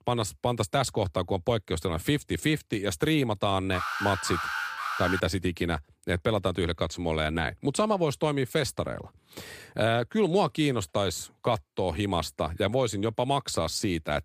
pantas, pantas tässä kohtaa, kun on poikkeustilanne 50-50 ja striimataan ne matsit. Tai mitä sit ikinä, että pelataan tyhjälle katsomolle ja näin. Mutta sama voisi toimia festareilla. Ää, kyllä, mua kiinnostaisi kattoa himasta ja voisin jopa maksaa siitä,